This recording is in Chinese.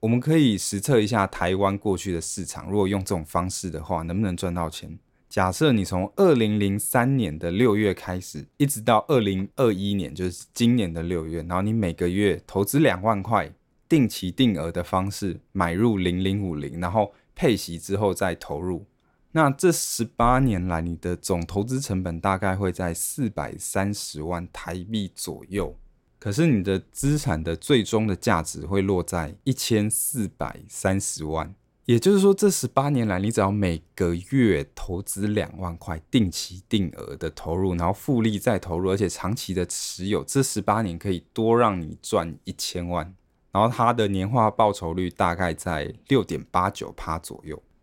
我们可以实测一下台湾过去的市场，如果用这种方式的话，能不能赚到钱？假设你从二零零三年的六月开始，一直到二零二一年，就是今年的六月，然后你每个月投资两万块，定期定额的方式买入零零五零，然后配息之后再投入。那这十八年来，你的总投资成本大概会在四百三十万台币左右。可是你的资产的最终的价值会落在一千四百三十万，也就是说，这十八年来，你只要每个月投资两万块，定期定额的投入，然后复利再投入，而且长期的持有，这十八年可以多让你赚一千万，然后它的年化报酬率大概在六点八九趴左右